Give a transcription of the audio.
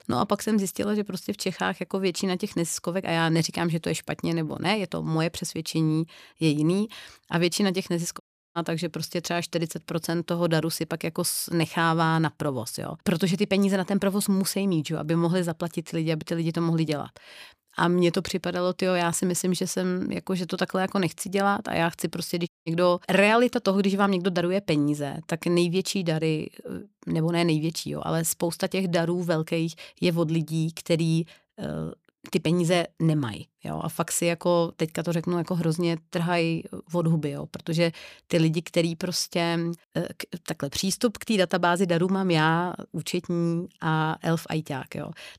No a pak jsem zjistila, že prostě v Čechách jako většina těch neziskovek, a já neříkám, že to je špatně nebo ne, je to moje přesvědčení, je jiný. A většina těch neziskovek má tak, že prostě třeba 40% toho daru si pak jako nechává na provoz, jo. Protože ty peníze na ten provoz musí mít, jo, aby mohli zaplatit lidi, aby ty lidi to mohli dělat. A mně to připadalo, jo, já si myslím, že jsem, jako, že to takhle jako nechci dělat a já chci prostě, když někdo, realita toho, když vám někdo daruje peníze, tak největší dary, nebo ne největší, jo, ale spousta těch darů velkých je od lidí, který ty peníze nemají. Jo, a fakt si jako, teďka to řeknu, jako hrozně trhaj od huby, jo, protože ty lidi, který prostě, k, takhle přístup k té databázi darů mám já, účetní a elf ajťák, jo.